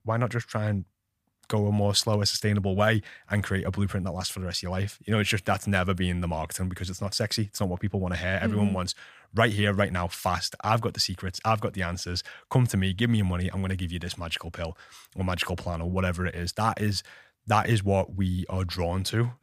why not just try and Go a more slower, sustainable way and create a blueprint that lasts for the rest of your life. You know, it's just that's never been the marketing because it's not sexy, it's not what people want to hear. Everyone mm-hmm. wants right here, right now, fast. I've got the secrets, I've got the answers. Come to me, give me your money, I'm gonna give you this magical pill or magical plan or whatever it is. That is that is what we are drawn to.